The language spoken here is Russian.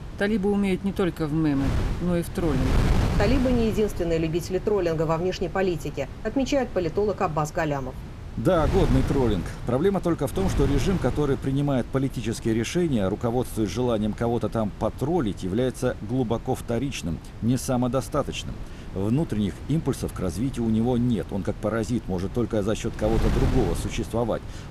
Талибы умеют не только в мемы, но и в троллинг. Талибы не единственные любители троллинга во внешней политике, отмечает политолог Аббас Галямов. Да, годный троллинг. Проблема только в том, что режим, который принимает политические решения, руководствуясь желанием кого-то там потроллить, является глубоко вторичным, не самодостаточным. Внутренних импульсов к развитию у него нет. Он как паразит может только за счет кого-то другого существовать.